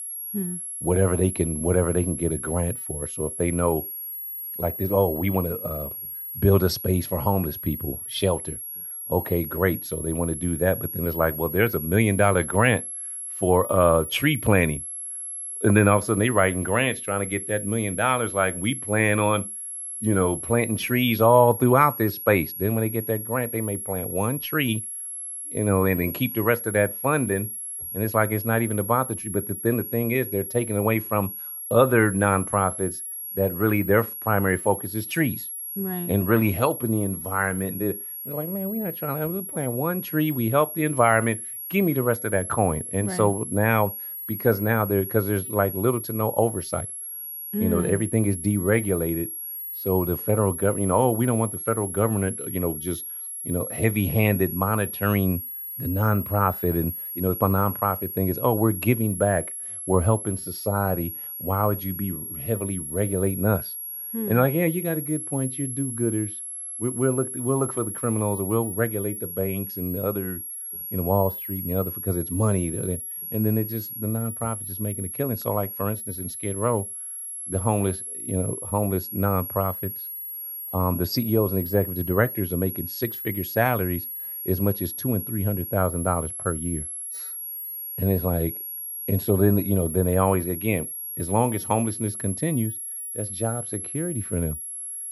whatever they can, whatever they can get a grant for. So if they know, like this, oh, we want to uh, build a space for homeless people, shelter. Okay, great. So they want to do that, but then it's like, well, there's a million dollar grant for uh, tree planting. And then all of a sudden, they're writing grants trying to get that million dollars. Like, we plan on, you know, planting trees all throughout this space. Then when they get that grant, they may plant one tree, you know, and then keep the rest of that funding. And it's like it's not even about the tree. But the, then the thing is, they're taking away from other nonprofits that really their primary focus is trees. Right. And really helping the environment. They're like, man, we're not trying to we plant one tree. We help the environment. Give me the rest of that coin. And right. so now... Because now there, because there's like little to no oversight, you know mm. everything is deregulated. So the federal government, you know, oh, we don't want the federal government, you know, just you know heavy-handed monitoring the nonprofit. And you know, if my nonprofit thing is, oh, we're giving back, we're helping society. Why would you be heavily regulating us? Mm. And like, yeah, you got a good point. You're do-gooders. We, we'll look, we'll look for the criminals, or we'll regulate the banks and the other. You know, Wall Street and the other because it's money, and then it just the nonprofits is making a killing. So, like, for instance, in Skid Row, the homeless, you know homeless nonprofits, um, the CEOs and executive directors are making six figure salaries as much as two and three hundred thousand dollars per year. And it's like, and so then you know then they always again, as long as homelessness continues, that's job security for them. Right.